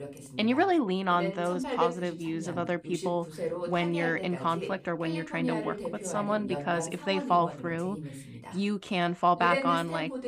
and you really lean on those positive views of other people when you're in conflict or when you're trying to work with someone, because if they fall through, you can fall back on, like,